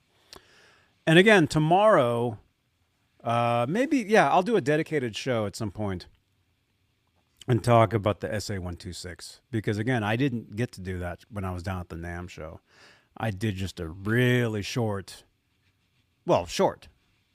And again, tomorrow, uh, maybe, yeah, I'll do a dedicated show at some point and talk about the SA126 because, again, I didn't get to do that when I was down at the Nam Show. I did just a really short, well, short.